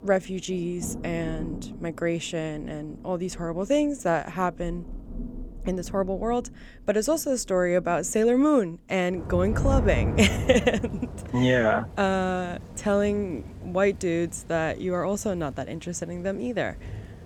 refugees and migration and all these horrible things that happen in this horrible world but it's also a story about sailor moon and going clubbing and yeah uh, telling white dudes that you are also not that interested in them either